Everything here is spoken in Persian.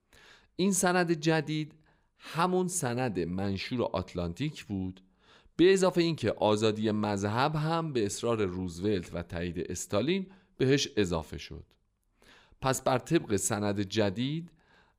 این سند جدید همون سند منشور آتلانتیک بود به اضافه اینکه آزادی مذهب هم به اصرار روزولت و تایید استالین بهش اضافه شد پس بر طبق سند جدید